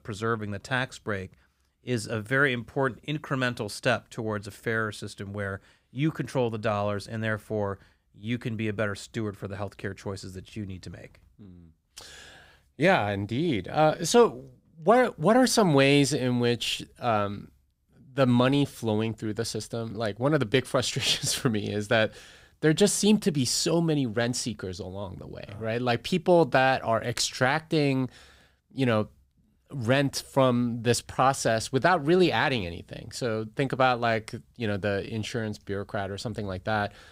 preserving the tax break is a very important incremental step towards a fairer system where you control the dollars and therefore. You can be a better steward for the healthcare choices that you need to make. Yeah, indeed. Uh, so, what what are some ways in which um, the money flowing through the system? Like one of the big frustrations for me is that there just seem to be so many rent seekers along the way, oh. right? Like people that are extracting, you know rent from this process without really adding anything. So think about like, you know, the insurance bureaucrat or something like that.